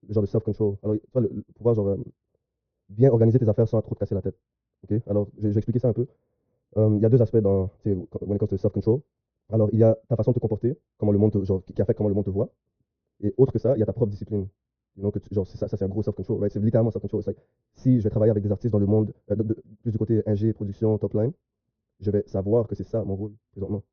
le, le genre de self control alors tu vois le, le pouvoir genre euh, bien organiser tes affaires sans trop te casser la tête ok alors je j'ai expliqué ça un peu il um, y a deux aspects dans tu sais when it comes to control alors il y a ta façon de te comporter comment le monde te, genre qui affecte comment le monde te voit et autre que ça il y a ta propre discipline You know, que tu know genre ça, ça c'est un gros self control right c'est littéralement self control it's like si je vais travailler avec des artistes dans le monde uh, de, de, plus du côté ingé production top line je vais savoir que c'est ça mon rôle présentement